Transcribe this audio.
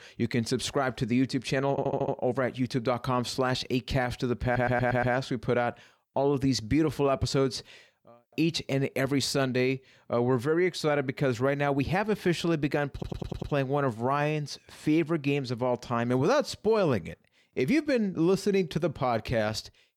you can subscribe to the YouTube channel over at youtube.com slash ACast to the past. We put out all of these beautiful episodes uh, each and every Sunday. Uh, we're very excited because right now we have officially begun playing one of Ryan's favorite games of all time. And without spoiling it. If you've been listening to the podcast